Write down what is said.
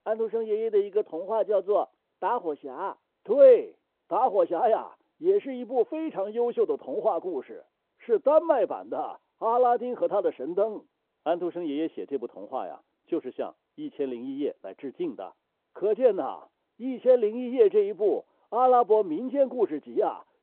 安徒生爷爷的一个童话，叫做《打火匣》。对，《打火匣》呀，也是一部非常优秀的童话故事，是丹麦版的《阿拉丁和他的神灯》。安徒生爷爷写这部童话呀，就是向《一千零一夜》来致敬的。可见呐，《一千零一夜》这一部阿拉伯民间故事集啊